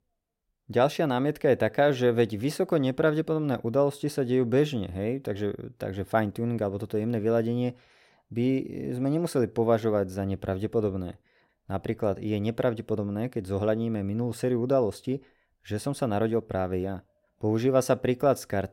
Ďalšia námietka je taká, že veď vysoko nepravdepodobné udalosti sa dejú bežne, hej? Takže, takže fine tuning alebo toto jemné vyladenie by sme nemuseli považovať za nepravdepodobné. Napríklad je nepravdepodobné, keď zohľadníme minulú sériu udalostí, že som sa narodil práve ja. Používa sa príklad s